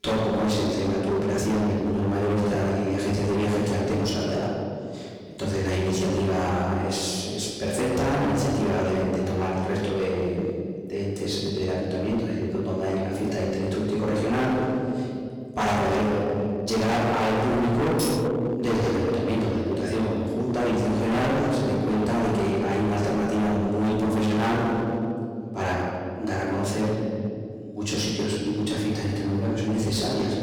como es el de la tour el mundo del mayorista y agencias de viajes que antes no se había dado entonces la iniciativa es, es perfecta, la iniciativa la deben de tomar el resto de, de entes de ayuntamientos y de donde haya una fiesta de interés turístico regional para poder llegar al público desde el ayuntamiento, de Diputación o Junta, Dirección General, que se den cuenta de que hay una alternativa muy profesional para dar a conocer muchos sitios y muchas fiestas en Extremadura que son necesarias,